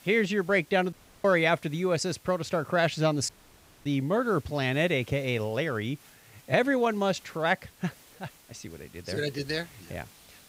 Here's your breakdown of story after the USS Protostar crashes on the surface the murder planet, aka Larry. Everyone must trek. I see what I did there. See what I did there? Yeah. yeah,